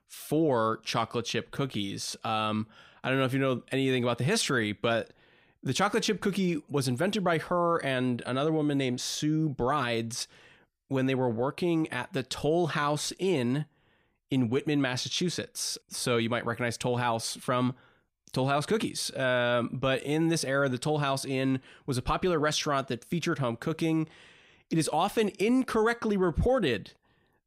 For chocolate chip cookies. Um, I don't know if you know anything about the history, but the chocolate chip cookie was invented by her and another woman named Sue Brides when they were working at the Toll House Inn in Whitman, Massachusetts. So you might recognize Toll House from Toll House Cookies. Um, but in this era, the Toll House Inn was a popular restaurant that featured home cooking. It is often incorrectly reported